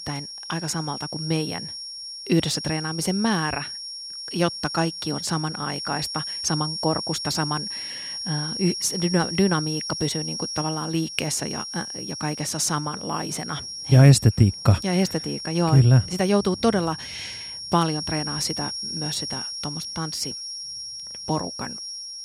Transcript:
aika samalta kuin meidän yhdessä treenaamisen määrä, jotta kaikki on samanaikaista, saman korkusta, uh, saman dynamiikka pysyy niin kuin tavallaan liikkeessä ja, ja kaikessa samanlaisena. Ja estetiikka. Ja estetiikka, joo. Kyllä. Sitä joutuu todella paljon treenaa sitä myös sitä tanssiporukan